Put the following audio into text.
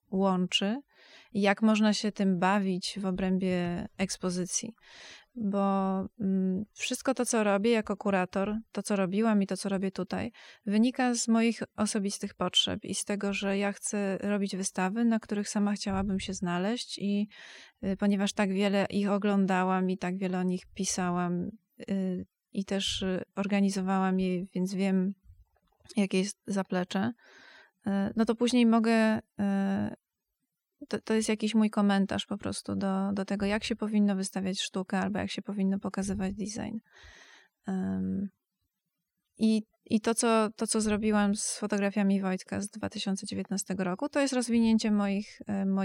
łączy i jak można się tym bawić w obrębie ekspozycji. Bo wszystko to, co robię jako kurator, to, co robiłam i to, co robię tutaj, wynika z moich osobistych potrzeb i z tego, że ja chcę robić wystawy, na których sama chciałabym się znaleźć, i ponieważ tak wiele ich oglądałam i tak wiele o nich pisałam i też organizowałam je, więc wiem, jakie jest zaplecze. No to później mogę, to, to jest jakiś mój komentarz po prostu do, do tego, jak się powinno wystawiać sztukę albo jak się powinno pokazywać design. I, i to, co, to, co zrobiłam z fotografiami Wojtka z 2019 roku, to jest rozwinięcie moich,